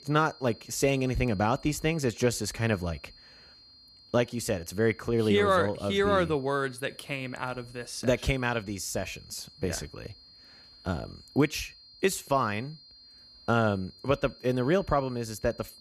not like saying anything about these things it's just this kind of like like you said it's very clearly here, a result are, here of the, are the words that came out of this session. that came out of these sessions basically yeah. um, which is fine um, but the and the real problem is is that the